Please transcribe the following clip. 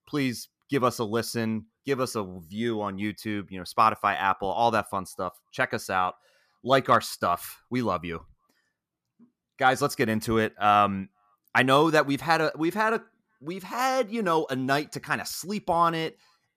please give us a listen give us a view on youtube you know spotify apple all that fun stuff check us out like our stuff we love you guys let's get into it um, i know that we've had a we've had a We've had, you know, a night to kind of sleep on it